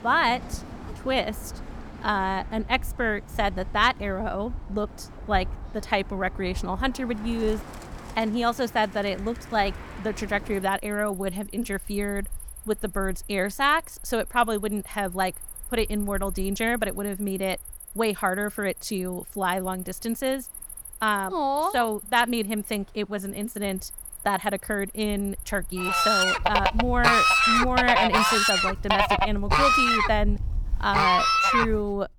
but twist. Uh, an expert said that that arrow looked like the type a recreational hunter would use, and he also said that it looked like the trajectory of that arrow would have interfered with the bird's air sacs. So it probably wouldn't have like put it in mortal danger, but it would have made it way harder for it to fly long distances. Um, so that made him think it was an incident that had occurred in Turkey. So uh, more more an instance of like domestic animal cruelty than. Uh, true